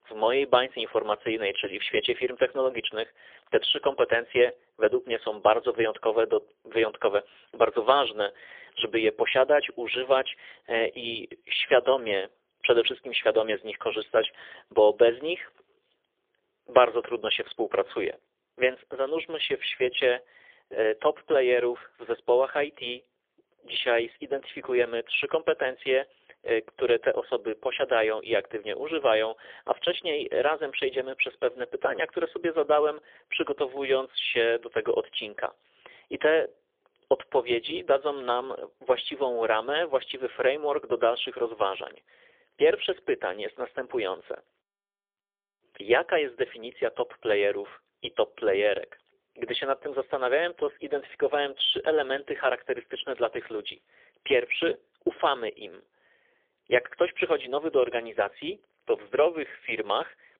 w mojej bańce informacyjnej, czyli w świecie firm technologicznych, te trzy kompetencje, według mnie są bardzo wyjątkowe, do, wyjątkowe, bardzo ważne, żeby je posiadać, używać i świadomie, przede wszystkim świadomie z nich korzystać, bo bez nich bardzo trudno się współpracuje. Więc zanurzmy się w świecie top-playerów w zespołach IT. Dzisiaj zidentyfikujemy trzy kompetencje, które te osoby posiadają i aktywnie używają, a wcześniej razem przejdziemy przez pewne pytania, które sobie zadałem, przygotowując się do tego odcinka. I te odpowiedzi dadzą nam właściwą ramę, właściwy framework do dalszych rozważań. Pierwsze z pytań jest następujące: Jaka jest definicja top-playerów i top-playerek? Gdy się nad tym zastanawiałem, to zidentyfikowałem trzy elementy charakterystyczne dla tych ludzi. Pierwszy, ufamy im. Jak ktoś przychodzi nowy do organizacji, to w zdrowych firmach